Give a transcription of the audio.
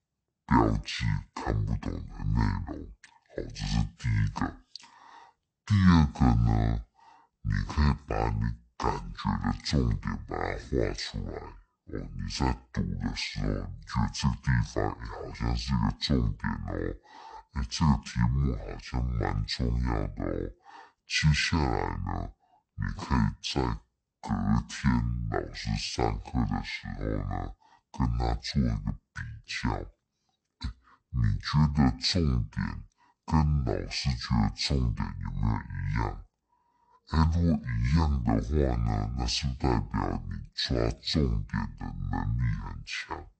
标记看不懂的内容。好，这是第一个。第二个呢，你可以把你感觉的重点把它画出来哦。你在读的时候，你觉得这个地方也好像是一个重点哦。哎，这个题目好像蛮重要的哦。接下来呢，你可以在隔天老师上课的时候呢，跟他做一个比较。哎，你觉得重点跟老师觉得重点有没有一样？哎，如果一样的话呢，那是不是代表你抓重点的能力很强